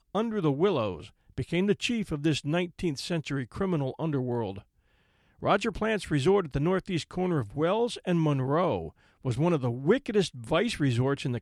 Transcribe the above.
under the Willows became the chief of this 19th century criminal underworld. Roger Plant's resort at the northeast corner of Wells and Monroe was one of the wickedest vice resorts in the